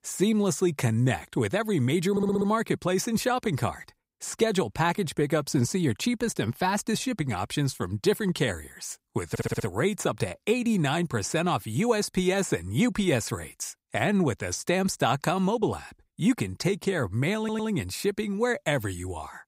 seamlessly connect with every major marketplace and shopping cart. Schedule package pickups and see your cheapest and fastest shipping options from different carriers. With rates up to 89% off USPS and UPS rates. And with the Stamps.com mobile app, you can take care of mailing and shipping wherever you are.